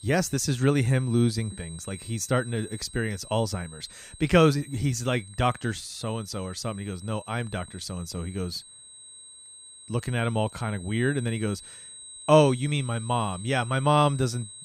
yes, this is really him losing things. Like, he's starting to experience Alzheimer's because he's like Dr. So and so or something. He goes, no, I'm Dr. So and so. He goes, looking at him all kind of weird. And then he goes, oh, you mean my mom? Yeah, my mom doesn't,